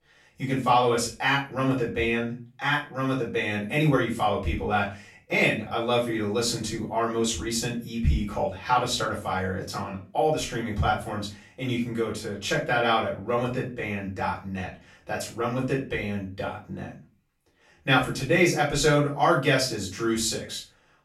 you can follow us at run with the band at run with the band anywhere you follow people at and I'd love for you to listen to our most recent EP called How to Start a Fire. It's on all the streaming platforms. And you can go to check that out at runwithitband.net. That's runwithitband.net. Now for today's episode, our guest is Drew Six.